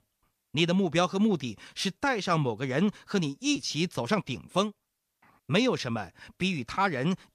，你的目标和目的是带上某个人和你一起走上顶峰。没有什么比与他人